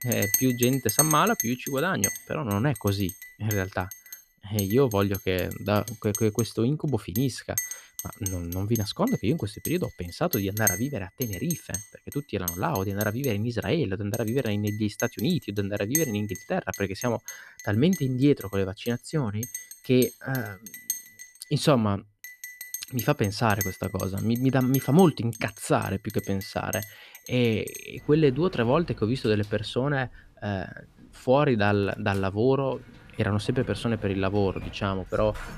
eh, più gente sta male più io ci guadagno, però non è così in realtà, e io voglio che, da, che questo incubo finisca, ma non, non vi nascondo che io in questo periodo ho pensato di andare a vivere a Tenerife, perché tutti erano là, o di andare a vivere in Israele, o di andare a vivere negli Stati Uniti, o di andare a vivere in Inghilterra, perché siamo talmente indietro con le vaccinazioni che eh, insomma... Mi fa pensare questa cosa, mi, mi, da, mi fa molto incazzare più che pensare e, e quelle due o tre volte che ho visto delle persone eh, fuori dal, dal lavoro, erano sempre persone per il lavoro diciamo, però